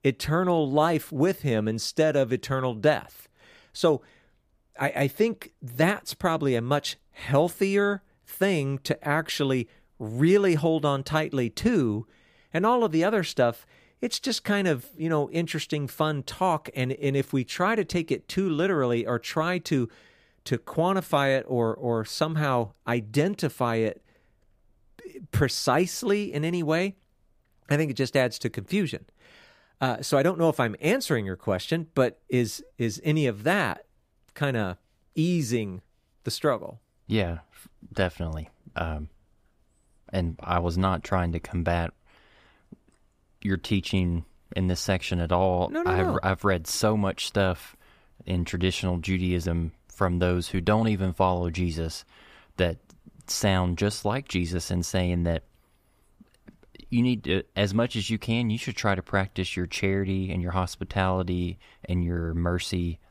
eternal life with him instead of eternal death. So, i think that's probably a much healthier thing to actually really hold on tightly to and all of the other stuff it's just kind of you know interesting fun talk and, and if we try to take it too literally or try to to quantify it or, or somehow identify it precisely in any way i think it just adds to confusion uh, so i don't know if i'm answering your question but is is any of that kind of easing the struggle. Yeah, definitely. Um and I was not trying to combat your teaching in this section at all. No, no, I I've, no. I've read so much stuff in traditional Judaism from those who don't even follow Jesus that sound just like Jesus in saying that you need to as much as you can, you should try to practice your charity and your hospitality and your mercy